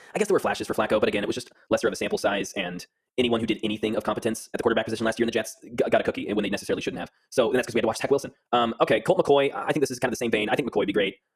I guess there were flashes for Flacco, but again, it was just lesser of a sample size. And anyone who did anything of competence at the quarterback position last year in the Jets got a cookie, and when they necessarily shouldn't have. So then that's because we had to watch Zach Wilson. Um, okay, Colt McCoy. I think this is kind of the same vein. I think McCoy would be great.